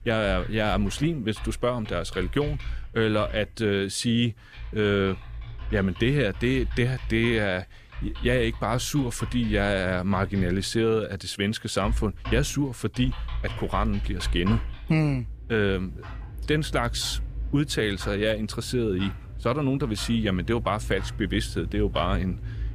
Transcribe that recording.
jeg, er, jeg er muslim, hvis du spørger om deres religion, eller at øh, sige, øh, jamen det her, det, det her, det er, jeg er ikke bare sur, fordi jeg er marginaliseret af det svenske samfund, jeg er sur, fordi at Koranen bliver skinnet. Hmm. Øh, den slags udtalelser, jeg er interesseret i, så er der nogen, der vil sige, jamen det er jo bare falsk bevidsthed, det er jo bare en,